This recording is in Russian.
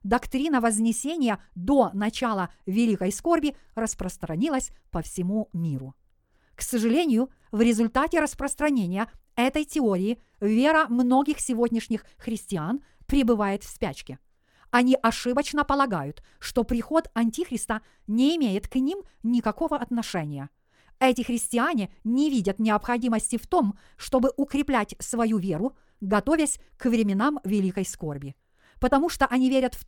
доктрина вознесения до начала великой скорби распространилась по всему миру. К сожалению, в результате распространения этой теории вера многих сегодняшних христиан пребывает в спячке. Они ошибочно полагают, что приход Антихриста не имеет к ним никакого отношения. Эти христиане не видят необходимости в том, чтобы укреплять свою веру, готовясь к к временам великой скорби, потому что они верят в